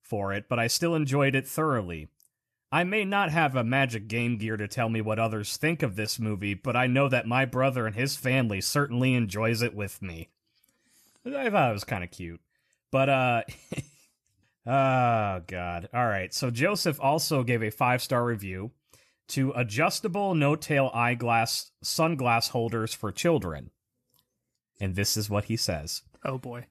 for it, but I still enjoyed it thoroughly. I may not have a magic game gear to tell me what others think of this movie, but I know that my brother and his family certainly enjoys it with me. I thought it was kinda cute. But uh Oh, God. All right. So, Joseph also gave a five star review to adjustable no tail eyeglass sunglass holders for children. And this is what he says Oh, boy.